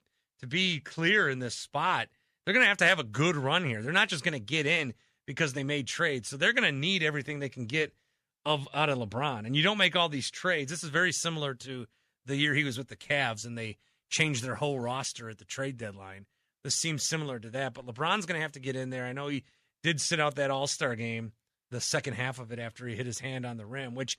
to be clear in this spot. They're gonna have to have a good run here. They're not just gonna get in because they made trades. So they're gonna need everything they can get of out of LeBron. And you don't make all these trades. This is very similar to the year he was with the Cavs and they change their whole roster at the trade deadline. This seems similar to that, but LeBron's going to have to get in there. I know he did sit out that All-Star game, the second half of it after he hit his hand on the rim, which